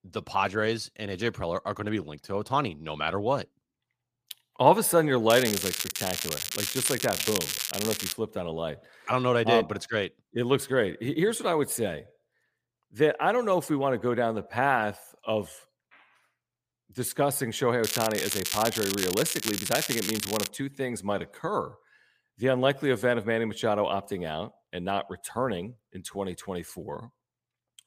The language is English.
the Padres and AJ Preller are going to be linked to Otani no matter what. All of a sudden, your lighting is like spectacular. Like, just like that, boom. I don't know if you flipped on a light. I don't know what I did, Um, but it's great. It looks great. Here's what I would say that I don't know if we want to go down the path of discussing Shohei Otani as a Padre realistically, because I think it means one of two things might occur the unlikely event of Manny Machado opting out and not returning in